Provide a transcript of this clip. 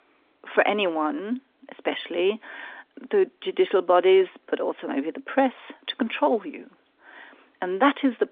for anyone, especially the judicial bodies, but also maybe the press, to control you? And that is the